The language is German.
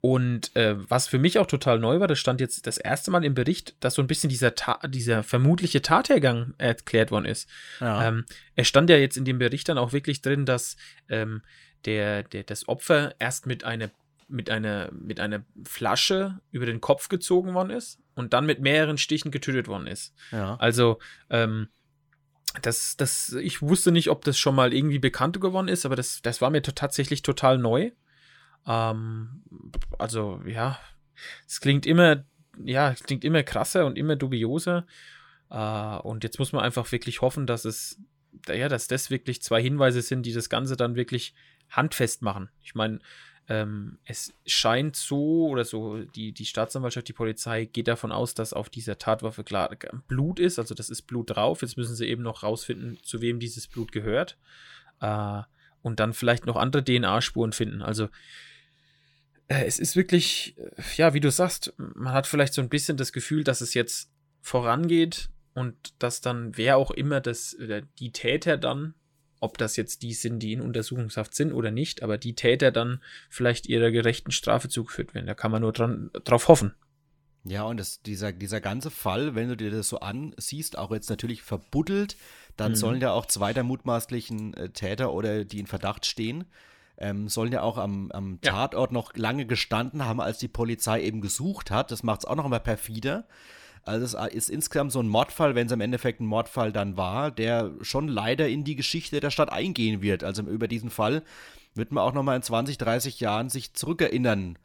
Und äh, was für mich auch total neu war, das stand jetzt das erste Mal im Bericht, dass so ein bisschen dieser, Ta- dieser vermutliche Tathergang erklärt worden ist. Ja. Ähm, es stand ja jetzt in dem Bericht dann auch wirklich drin, dass ähm, der, der, das Opfer erst mit einer, mit, einer, mit einer Flasche über den Kopf gezogen worden ist und dann mit mehreren Stichen getötet worden ist. Ja. Also ähm, das, das ich wusste nicht ob das schon mal irgendwie bekannt geworden ist aber das, das war mir t- tatsächlich total neu ähm, also ja es klingt immer ja es klingt immer krasser und immer dubioser äh, und jetzt muss man einfach wirklich hoffen dass es ja dass das wirklich zwei hinweise sind die das ganze dann wirklich handfest machen ich meine ähm, es scheint so oder so, die, die Staatsanwaltschaft, die Polizei geht davon aus, dass auf dieser Tatwaffe klar Blut ist, also das ist Blut drauf. Jetzt müssen sie eben noch rausfinden, zu wem dieses Blut gehört äh, und dann vielleicht noch andere DNA-Spuren finden. Also äh, es ist wirklich, äh, ja wie du sagst, man hat vielleicht so ein bisschen das Gefühl, dass es jetzt vorangeht und dass dann wer auch immer das, der, die Täter dann, ob das jetzt die sind, die in Untersuchungshaft sind oder nicht, aber die Täter dann vielleicht ihrer gerechten Strafe zugeführt werden. Da kann man nur dran, drauf hoffen. Ja, und das, dieser, dieser ganze Fall, wenn du dir das so ansiehst, auch jetzt natürlich verbuddelt, dann mhm. sollen ja auch zwei der mutmaßlichen Täter oder die in Verdacht stehen, ähm, sollen ja auch am, am Tatort ja. noch lange gestanden haben, als die Polizei eben gesucht hat. Das macht es auch noch mal perfider. Also es ist insgesamt so ein Mordfall, wenn es im Endeffekt ein Mordfall dann war, der schon leider in die Geschichte der Stadt eingehen wird. Also über diesen Fall wird man auch noch mal in 20, 30 Jahren sich zurückerinnern,